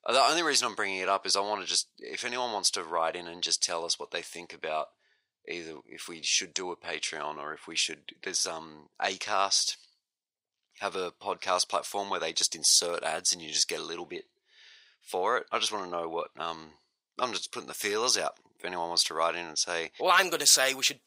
uh, the only reason I'm bringing it up is I want to just if anyone wants to write in and just tell us what they think about. Either if we should do a Patreon or if we should, there's um, a cast, have a podcast platform where they just insert ads and you just get a little bit for it. I just want to know what. Um, I'm just putting the feelers out. If anyone wants to write in and say. Well, I'm going to say we should